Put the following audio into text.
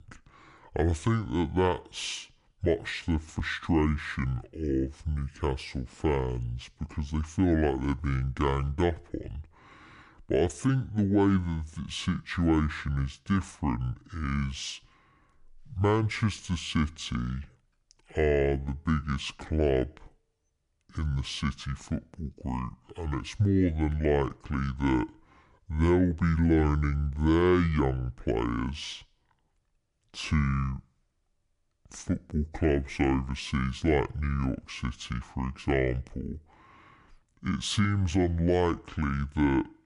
And I think that that's. Much the frustration of Newcastle fans because they feel like they're being ganged up on. But I think the way that the situation is different is Manchester City are the biggest club in the city football group, and it's more than likely that they'll be loaning their young players to football clubs overseas, like New York City, for example. It seems unlikely that.